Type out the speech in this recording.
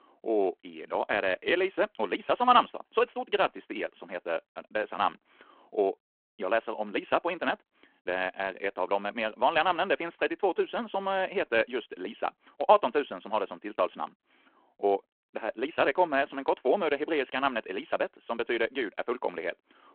Och idag är det Elise och Lisa som har namnsdag. Så ett stort grattis till er som heter dessa namn. Och jag läser om Lisa på internet. Det är ett av de mer vanliga namnen. Det finns 32 000 som heter just Lisa, och 18 000 som har det som tilltalsnamn. Och det här Lisa, det kommer som en kortform ur det hebreiska namnet Elisabet, som betyder ”Gud är fullkomlighet”.